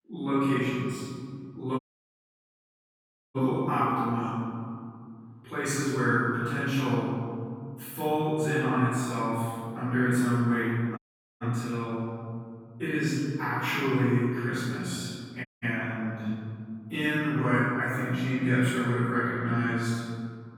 locations, local optima, places where potential folds in on itself under its own weight until it is actually Christmas and. In what I think Gene Gebser would have recognized